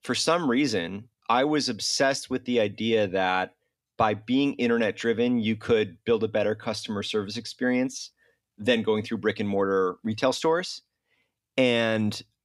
for some reason i was obsessed with the idea that by being internet driven you could build a better customer service experience than going through brick and mortar retail stores and